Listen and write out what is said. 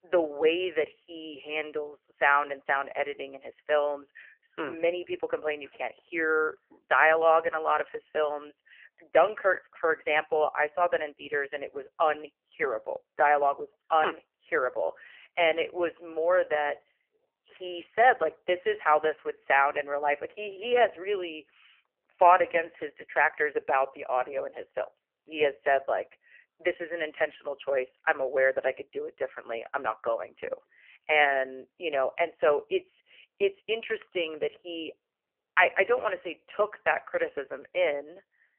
the way that he handles sound and sound editing in his films hmm. many people complain you can't hear dialogue in a lot of his films dunkirk for example i saw that in theaters and it was unhearable dialogue was unhearable hmm. and it was more that he said like this is how this would sound in real life like he he has really fought against his detractors about the audio in his films he has said like this is an intentional choice i'm aware that i could do it differently i'm not going to and you know and so it's it's interesting that he i, I don't want to say took that criticism in